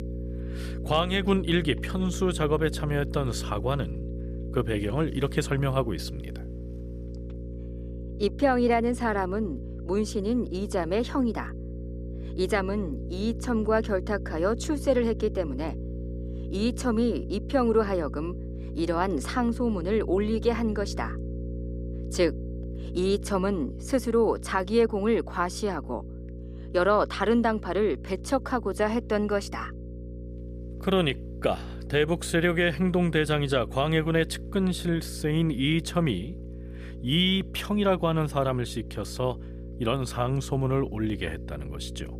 광해군 일기 편수 작업에 참여했던 사관은 그 배경을 이렇게 설명하고 있습니다. 이평이라는 사람은 문신인 이잠의 형이다. 이잠은 이첨과 결탁하여 출세를 했기 때문에. 이첨이 이평으로 하여금 이러한 상소문을 올리게 한 것이다. 즉 이첨은 스스로 자기의 공을 과시하고 여러 다른 당파를 배척하고자 했던 것이다. 그러니까 대북 세력의 행동 대장이자 광해군의 측근 실세인 이첨이 이평이라고 하는 사람을 시켜서 이런 상소문을 올리게 했다는 것이죠.